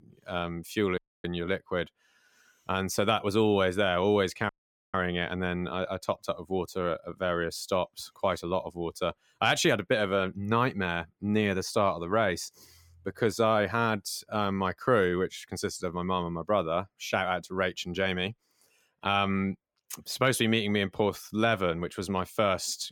um, fuel in your liquid and so that was always there, always carrying it. And then I, I topped up of water at various stops, quite a lot of water. I actually had a bit of a nightmare near the start of the race because I had um, my crew, which consisted of my mum and my brother, shout out to Rach and Jamie, um, supposedly meeting me in Porth Leven, which was my first